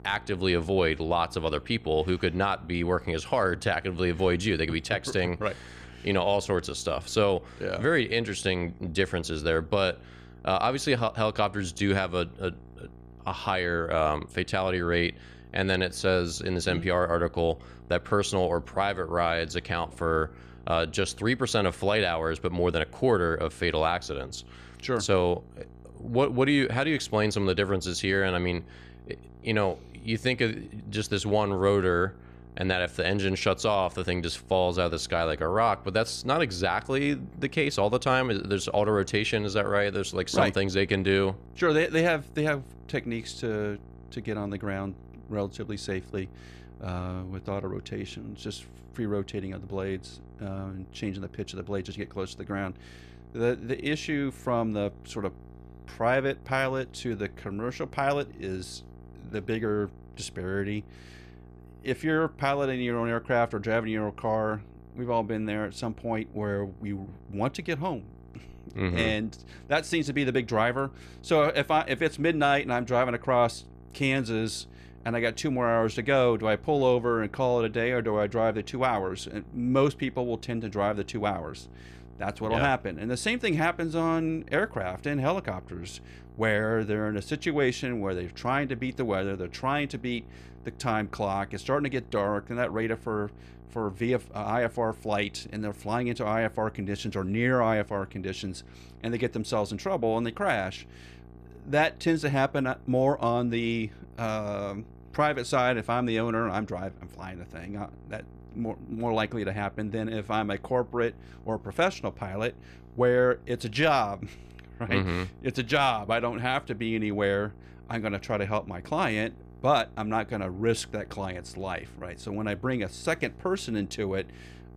actively avoid lots of other people who could not be working as hard to actively avoid you. They could be texting, right. you know, all sorts of stuff. So yeah. very interesting differences there. But uh, obviously, hel- helicopters do have a a, a higher um, fatality rate. And then it says in this NPR article that personal or private rides account for uh, just 3% of flight hours, but more than a quarter of fatal accidents. Sure. So what what do you, how do you explain some of the differences here? And I mean, you know, you think of just this one rotor and that if the engine shuts off, the thing just falls out of the sky like a rock, but that's not exactly the case all the time. There's auto rotation. Is that right? There's like some right. things they can do. Sure. They, they have, they have techniques to, to get on the ground relatively safely uh, with auto rotations just free rotating of the blades uh, and changing the pitch of the blades just get close to the ground. The the issue from the sort of private pilot to the commercial pilot is the bigger disparity. If you're piloting your own aircraft or driving your own car, we've all been there at some point where we want to get home. Mm-hmm. and that seems to be the big driver. So if I if it's midnight and I'm driving across Kansas and i got two more hours to go do i pull over and call it a day or do i drive the two hours and most people will tend to drive the two hours that's what yeah. will happen and the same thing happens on aircraft and helicopters where they're in a situation where they're trying to beat the weather they're trying to beat the time clock it's starting to get dark and that radar for, for VF, uh, ifr flight and they're flying into ifr conditions or near ifr conditions and they get themselves in trouble and they crash that tends to happen more on the uh, private side. If I'm the owner and I'm driving, I'm flying the thing uh, that more, more likely to happen than if I'm a corporate or a professional pilot where it's a job, right? Mm-hmm. It's a job. I don't have to be anywhere. I'm going to try to help my client, but I'm not going to risk that client's life. Right? So when I bring a second person into it,